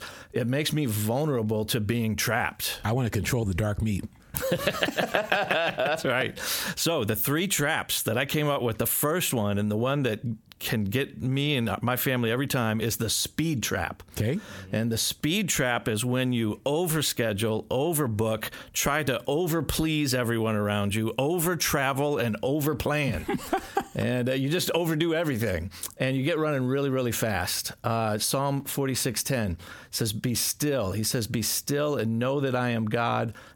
it makes me vulnerable to being trapped i want to control the dark meat That's right so the three traps that i came up with the first one and the one that can get me and my family every time is the speed trap okay and the speed trap is when you over-schedule, overschedule overbook try to over-please everyone around you over travel and over plan and uh, you just overdo everything and you get running really really fast uh, psalm 46.10 10 Says, be still. He says, be still and know that I am God,